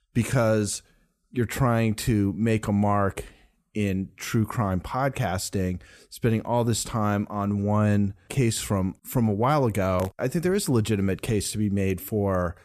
because you're trying to make a mark in true crime podcasting, spending all this time on one case from, from a while ago, I think there is a legitimate case to be made for